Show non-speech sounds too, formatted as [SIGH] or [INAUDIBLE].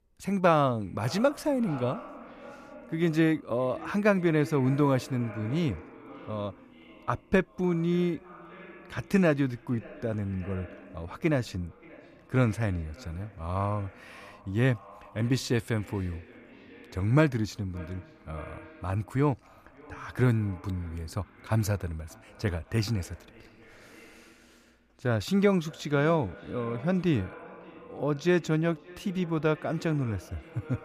생방, 마지막 사연인가? 그게 이제 어 한강변에서 운동하시는 분이 어 앞에 분이 같은 라디오 듣고 있다는 걸 어, 확인하신 그런 사연이었잖아요. 아, 이게 MBC FM 4U 정말 들으시는 분들 어, 많고요. 다 그런 분 위해서 감사하다는 말씀 제가 대신해서 드립니다. 자, 신경숙 씨가요, 어, 현디 어제 저녁 TV보다 깜짝 놀랐어요. [LAUGHS]